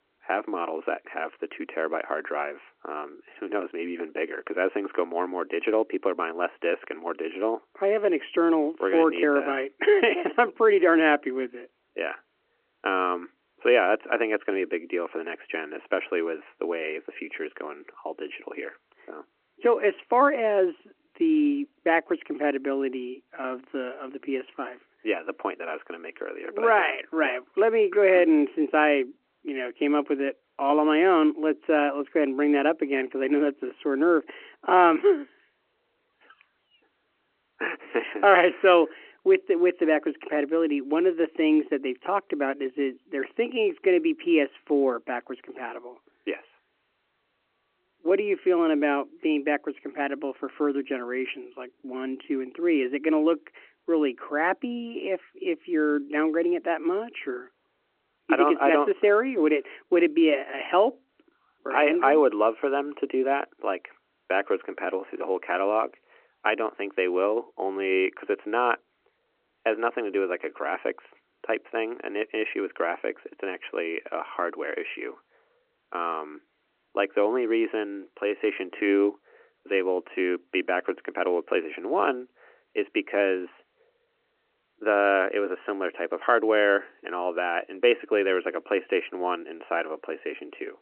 have models that have the two terabyte hard drive. Um, who knows? Maybe even bigger. Because as things go more and more digital, people are buying less disk and more digital. I have an external We're four terabyte, and I'm pretty darn happy with it. Yeah. Um. So yeah, that's. I think that's going to be a big deal for the next gen, especially with the way the future is going all digital here. So. So as far as the backwards compatibility of the of the PS Five. Yeah, the point that I was going to make earlier. But right. Right. But, Let me go ahead and since I you know came up with it all on my own let's uh let's go ahead and bring that up again because i know that's a sore nerve um all right so with the with the backwards compatibility one of the things that they've talked about is, is they're thinking it's going to be ps4 backwards compatible yes what are you feeling about being backwards compatible for further generations like one two and three is it going to look really crappy if if you're downgrading it that much or I do you think it's I necessary? Would it would it be a, a help? I, I would love for them to do that, like backwards compatible through the whole catalog. I don't think they will. Only because it's not has nothing to do with like a graphics type thing, an issue with graphics. It's an actually a hardware issue. Um like the only reason PlayStation 2 is able to be backwards compatible with PlayStation 1 is because the it was a similar type of hardware and all that and basically there was like a PlayStation 1 inside of a PlayStation 2